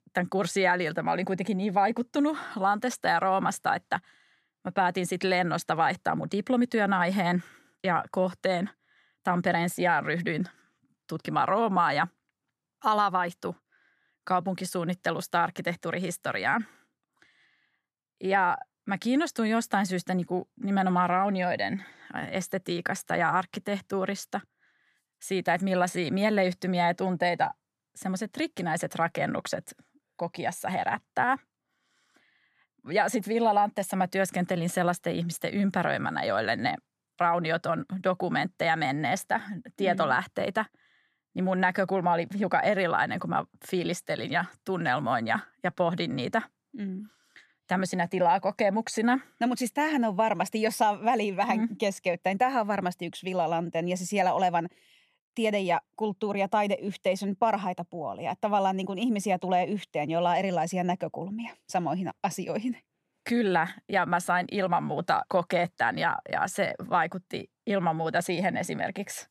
tämän kurssin jäljiltä mä olin kuitenkin niin vaikuttunut Lantesta ja Roomasta, että mä päätin sitten lennosta vaihtaa mun diplomityön aiheen ja kohteen Tampereen sijaan ryhdyin tutkimaan Roomaa ja ala vaihtui kaupunkisuunnittelusta arkkitehtuurihistoriaan. Ja mä kiinnostuin jostain syystä nimenomaan raunioiden estetiikasta ja arkkitehtuurista – siitä, että millaisia mieleyhtymiä ja tunteita semmoiset trikkinäiset rakennukset kokiassa herättää. Ja sitten Villalanteessa mä työskentelin sellaisten ihmisten ympäröimänä, joille ne rauniot on dokumentteja menneestä, mm. tietolähteitä. Niin mun näkökulma oli hiukan erilainen, kun mä fiilistelin ja tunnelmoin ja, ja pohdin niitä. Mm. Tämmöisinä tilaa kokemuksina. No mutta siis tämähän on varmasti, jos saa väliin vähän mm. keskeyttäen, on varmasti yksi Villalanten ja se siis siellä olevan tiede- ja kulttuuri- ja taideyhteisön parhaita puolia. Että tavallaan niin kuin ihmisiä tulee yhteen, jolla on erilaisia näkökulmia samoihin asioihin. Kyllä, ja mä sain ilman muuta kokea tämän, ja, ja se vaikutti ilman muuta siihen esimerkiksi